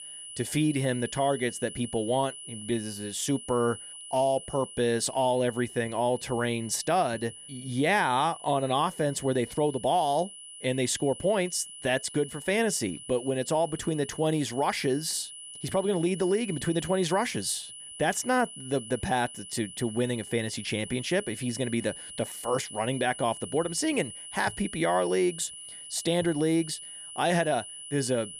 to feed him the targets that people want. This is a super all-purpose, all everything, all-terrain stud. Yeah, on an offense where they throw the ball and they score points, that's good for fantasy. But when it's all between the twenties rushes, he's probably going to lead the league in between the twenties rushes. That's not the the path to, to to winning a fantasy championship if he's gonna be the, the first running back off the board. I'm seeing in half PPR leagues, standard leagues. I had a there's a